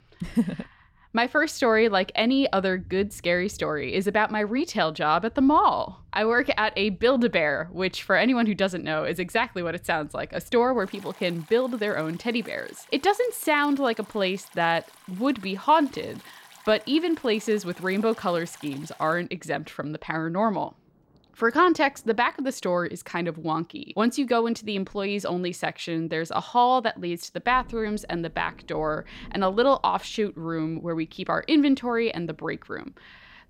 My first story, like any other good scary story, is about my retail job at the mall. I work at a Build A Bear, which, for anyone who doesn't know, is exactly what it sounds like a store where people can build their own teddy bears. It doesn't sound like a place that would be haunted, but even places with rainbow color schemes aren't exempt from the paranormal. For context, the back of the store is kind of wonky. Once you go into the employees only section, there's a hall that leads to the bathrooms and the back door, and a little offshoot room where we keep our inventory and the break room.